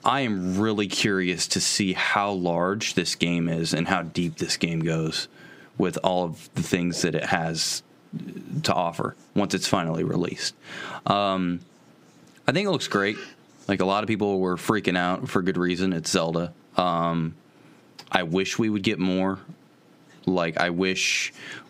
I am really curious to see how large this game is and how deep this game goes with all of the things that it has to offer once it's finally released. Um I think it looks great. Like a lot of people were freaking out for good reason. It's Zelda. Um I wish we would get more. Like I wish